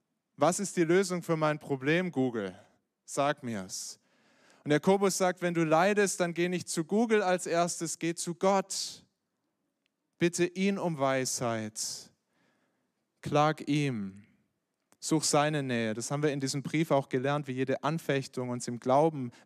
was ist die lösung für mein problem google sag mir's und der kobus sagt wenn du leidest dann geh nicht zu google als erstes geh zu gott bitte ihn um weisheit klag ihm such seine nähe das haben wir in diesem brief auch gelernt wie jede anfechtung uns im glauben